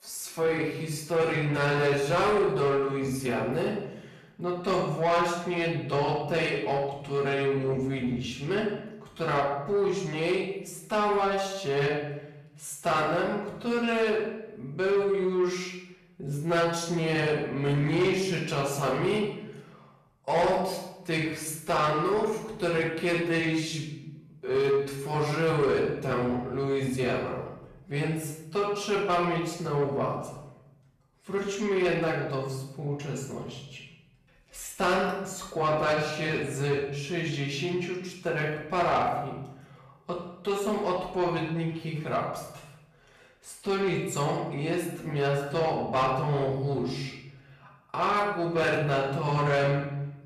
W swojej historii należały do Luizjany, no to właśnie do tej, o której mówiliśmy, która później stała się stanem, który był już znacznie mniejszy czasami od tych stanów, które kiedyś y, tworzyły tę Luizjanę. Więc to trzeba mieć na uwadze. Wróćmy jednak do współczesności. Stan składa się z 64 parafii o, to są odpowiedniki hrabstw. Stolicą jest miasto Baton Rouge, a gubernatorem